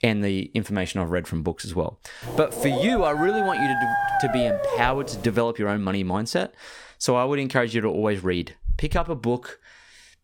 And the information I've read from books as well, but for you, I really want you to do, to be empowered to develop your own money mindset. So I would encourage you to always read, pick up a book,